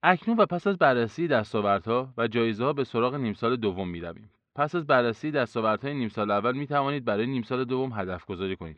اکنون و پس از بررسی دستاوردها و جایزه‌ها به سراغ نیم سال دوم می‌رویم. پس از بررسی دستاوردهای نیم سال اول می توانید برای نیم سال دوم هدف گذاری